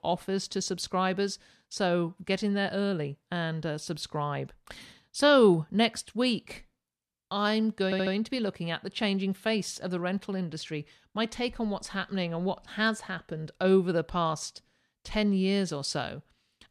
offers to subscribers so get in there early and uh, subscribe so next week i'm going to be looking at the changing face of the rental industry my take on what's happening and what has happened over the past 10 years or so